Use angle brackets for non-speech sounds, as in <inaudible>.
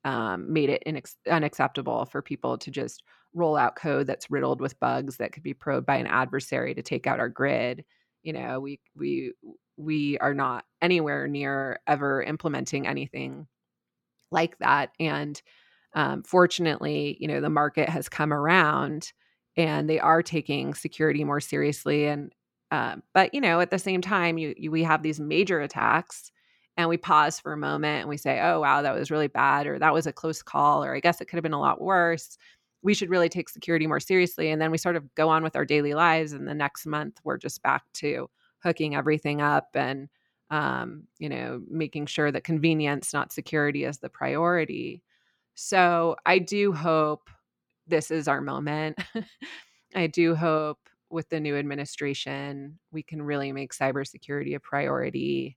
um, made it inex- unacceptable for people to just roll out code that's riddled with bugs that could be probed by an adversary to take out our grid. You know, we we we are not anywhere near ever implementing anything like that. And um, fortunately, you know, the market has come around and they are taking security more seriously. And uh, but you know, at the same time, you, you we have these major attacks. And we pause for a moment, and we say, "Oh, wow, that was really bad," or "That was a close call," or "I guess it could have been a lot worse." We should really take security more seriously, and then we sort of go on with our daily lives. And the next month, we're just back to hooking everything up and, um, you know, making sure that convenience, not security, is the priority. So I do hope this is our moment. <laughs> I do hope with the new administration, we can really make cybersecurity a priority